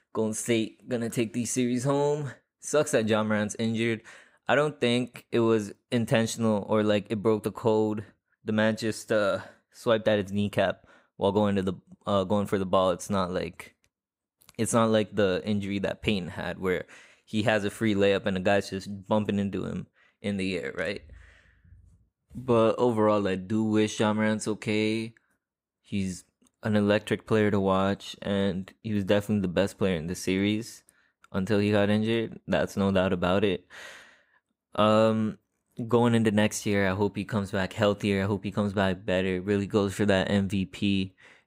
Golden State gonna take these series home. Sucks that John Morant's injured. I don't think it was intentional or like it broke the code. The man just, uh, swiped at his kneecap while going to the, uh, going for the ball. It's not like, it's not like the injury that Peyton had where he has a free layup and a guy's just bumping into him in the air, right? But overall, I do wish John Morant's okay. He's an electric player to watch and he was definitely the best player in the series. Until he got injured, that's no doubt about it. Um, going into next year, I hope he comes back healthier. I hope he comes back better. Really goes for that MVP